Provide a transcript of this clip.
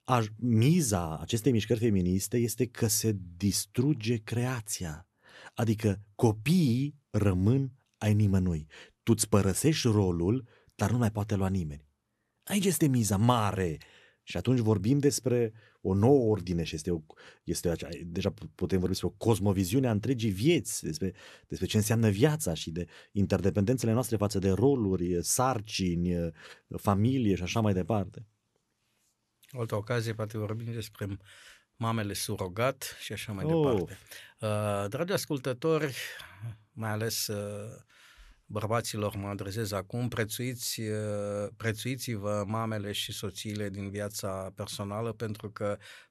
miza acestei mișcări feministe este că se distruge creația. Adică copiii rămân ai nimănui. Tu îți părăsești rolul dar nu mai poate lua nimeni. Aici este miza mare și atunci vorbim despre o nouă ordine și este, o, este deja putem vorbi despre o cosmoviziune a întregii vieți, despre, despre ce înseamnă viața și de interdependențele noastre față de roluri, sarcini, familie și așa mai departe. O altă ocazie poate vorbim despre mamele surogat și așa mai oh. departe. Uh, dragi ascultători, mai ales. Uh, Bărbaților mă adresez acum, prețuiți, prețuiți-vă mamele și soțiile din viața personală, pentru că